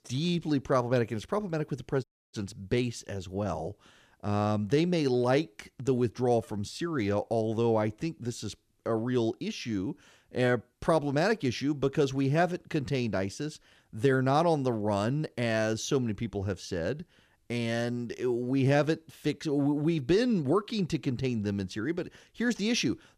deeply problematic, and it's problematic with the president's base as well. Um, They may like the withdrawal from Syria, although I think this is a real issue, a problematic issue, because we haven't contained ISIS they're not on the run as so many people have said and we haven't fixed we've been working to contain them in syria but here's the issue